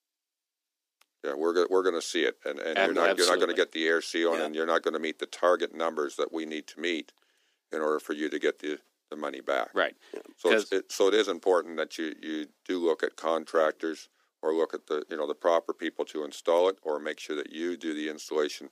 yeah, we're we're going to see it, and and absolutely. you're not you're not going to get the air seal, yeah. and you're not going to meet the target numbers that we need to meet in order for you to get the the money back, right? Yeah. So it's, it, so it is important that you you do look at contractors or look at the you know the proper people to install it, or make sure that you do the installation